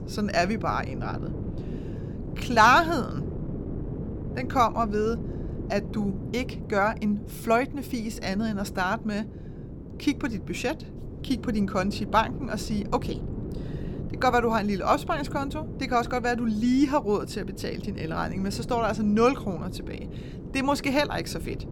Sådan er vi bare indrettet. Klarheden, den kommer ved, at du ikke gør en fløjtende fis andet end at starte med. Kig på dit budget, kig på din konti i banken og sige okay, det kan godt være, at du har en lille opsparingskonto, det kan også godt være, at du lige har råd til at betale din elregning, men så står der altså 0 kroner tilbage. Det er måske heller ikke så fedt.